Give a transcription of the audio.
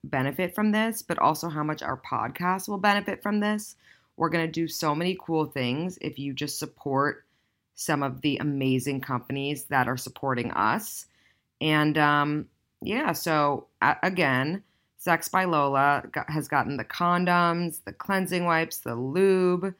benefit from this, but also how much our podcast will benefit from this. We're going to do so many cool things if you just support some of the amazing companies that are supporting us. And um, yeah, so uh, again, Sex by Lola got, has gotten the condoms, the cleansing wipes, the lube.